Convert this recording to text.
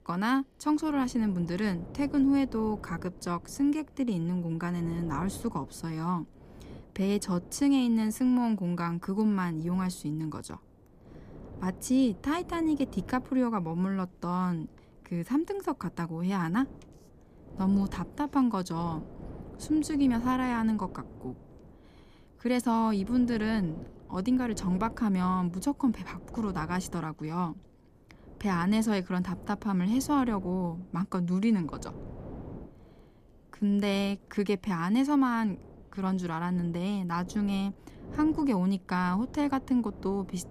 청소를 하시는 분들은 퇴근 후에도 가급적 승객들이 있는 공간에는 나올 수가 없어요. 배의 저층에 있는 승무원 공간 그곳만 이용할 수 있는 거죠. 마치 타이타닉의 디카프리오가 머물렀던 그 3등석 같다고 해야 하나? 너무 답답한 거죠. 숨죽이며 살아야 하는 것 같고, 그래서 이분들은 어딘가를 정박하면 무조건 배 밖으로 나가시더라고요. 배 안에서의 그런 답답함을 해소하려고 막껏 누리는 거죠. 근데 그게 배 안에서만 그런 줄 알았는데 나중에. 한국에 오니까 호텔 같은 곳도